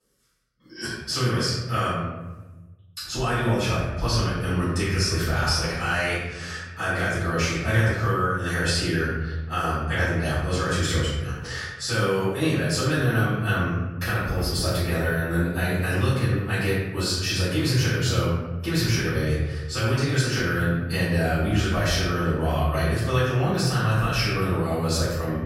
so anyways, um, so I do all the shopping. Plus, I'm, I'm ridiculously fast. Like i I've got the groceries. I got the Kroger and the Harris Teeter. Um, I got them down. Those are our two stores right now. So, any event, so I'm in there and I'm, I'm kind of pulling some stuff together. And then I I look and I get was she's like, give me some sugar. So give me some sugar, baby. So I went to get her some sugar and, and, uh, we usually buy sugar in the raw. Right. And for like the longest time I thought sugar in the raw was like from